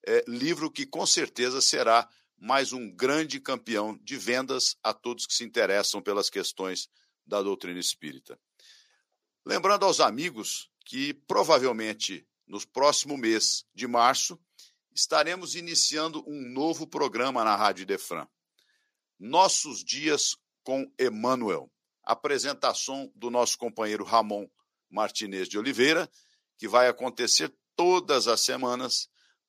eh, livro que com certeza será mais um grande campeão de vendas a todos que se interessam pelas questões da doutrina espírita. Lembrando aos amigos. Que provavelmente no próximo mês de março estaremos iniciando um novo programa na Rádio Defran. Nossos dias com Emmanuel. Apresentação do nosso companheiro Ramon Martinez de Oliveira, que vai acontecer todas as semanas,